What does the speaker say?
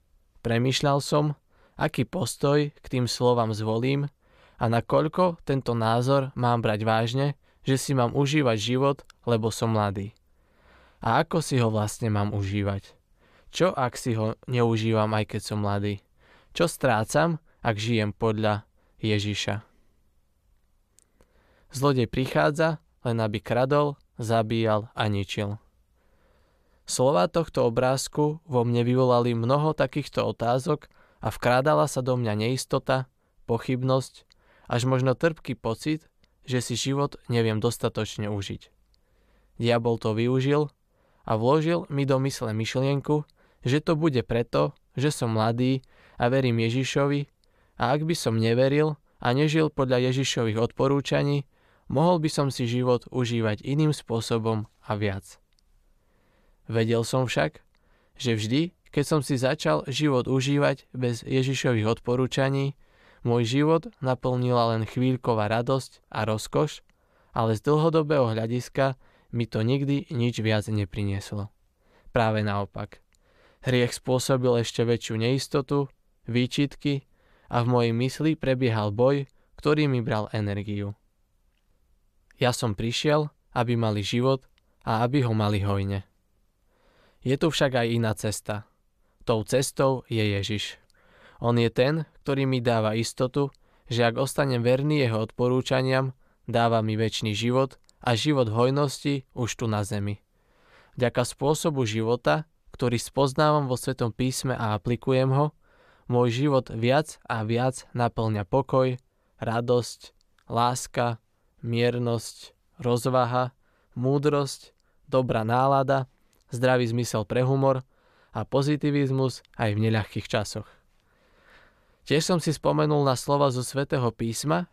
Premýšľal som, aký postoj k tým slovám zvolím a nakoľko tento názor mám brať vážne, že si mám užívať život, lebo som mladý. A ako si ho vlastne mám užívať? Čo ak si ho neužívam, aj keď som mladý? Čo strácam, ak žijem podľa Ježiša? Zlodej prichádza, len aby kradol, zabíjal a ničil. Slova tohto obrázku vo mne vyvolali mnoho takýchto otázok a vkrádala sa do mňa neistota, pochybnosť, až možno trpký pocit, že si život neviem dostatočne užiť. Diabol to využil a vložil mi do mysle myšlienku, že to bude preto, že som mladý a verím Ježišovi, a ak by som neveril a nežil podľa Ježišových odporúčaní, mohol by som si život užívať iným spôsobom a viac. Vedel som však, že vždy, keď som si začal život užívať bez Ježišových odporúčaní, môj život naplnila len chvíľková radosť a rozkoš, ale z dlhodobého hľadiska mi to nikdy nič viac neprinieslo. Práve naopak, hriech spôsobil ešte väčšiu neistotu, výčitky a v mojej mysli prebiehal boj, ktorý mi bral energiu. Ja som prišiel, aby mali život a aby ho mali hojne. Je tu však aj iná cesta. Tou cestou je Ježiš. On je ten, ktorý mi dáva istotu, že ak ostanem verný jeho odporúčaniam, dáva mi väčší život a život hojnosti už tu na Zemi. Vďaka spôsobu života, ktorý spoznávam vo svetom písme a aplikujem ho, môj život viac a viac naplňa pokoj, radosť, láska miernosť, rozvaha, múdrosť, dobrá nálada, zdravý zmysel pre humor a pozitivizmus aj v neľahkých časoch. Tiež som si spomenul na slova zo Svätého písma,